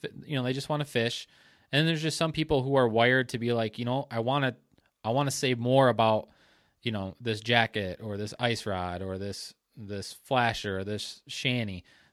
you know they just want to fish and there's just some people who are wired to be like you know i want to i want to say more about you know this jacket or this ice rod or this this flasher or this shanny